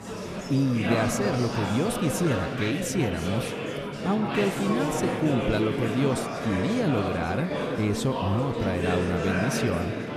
y de hacer lo que Dios quisiera que hiciéramos, aunque al final se cumpla lo que Dios quería lograr, eso no traerá una bendición